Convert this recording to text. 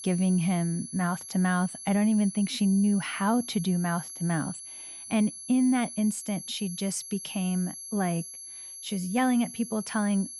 giving him mouth to mouth. I don't even think she knew how to do mouth to mouth. And in that instant, she just became like, she was yelling at people telling